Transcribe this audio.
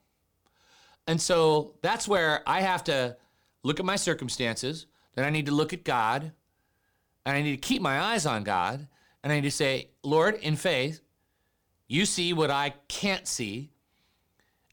And so that's where I have to look at my circumstances, then I need to look at God, and I need to keep my eyes on God. And I need to say, Lord, in faith, you see what I can't see,